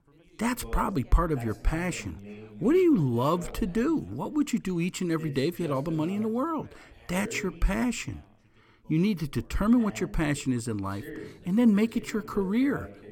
That's probably part of your passion. What do you love to do? What would you do each and every day if you had all the money in the world? That's your passion. You need to determine what your passion is in life and then make it your career